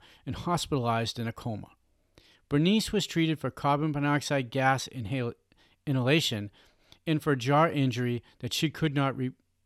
and hospitalized in a coma. Bernice was treated for carbon monoxide gas inhal- inhalation and for jaw injury that she could not re-